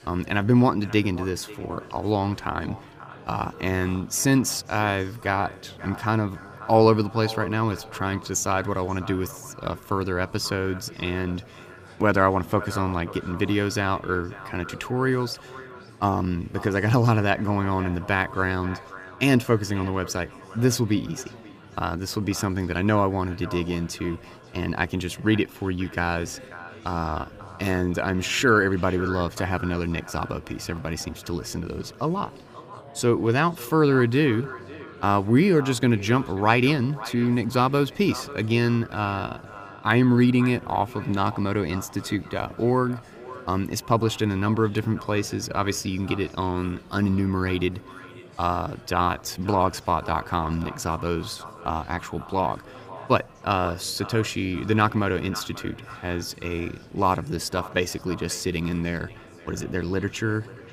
Um, and I've been wanting to dig into this for a long time. Uh, and since I've got, I'm kind of all over the place right now with trying to decide what I want to do with uh, further episodes and whether I want to focus on like getting videos out or kind of tutorials, um, because I got a lot of that going on in the background and focusing on the website, this will be easy. Uh, this will be something that I know I wanted to dig into and i can just read it for you guys uh, and i'm sure everybody would love to have another nick zabbo piece everybody seems to listen to those a lot so without further ado uh, we are just going to jump right in to nick zabbo's piece again uh, i am reading it off of nakamoto institute.org um, it's published in a number of different places obviously you can get it on unenumerated.blogspot.com uh, nick zabbo's uh, actual blog but uh, Satoshi, the Nakamoto Institute has a lot of this stuff basically just sitting in their what is it? Their literature,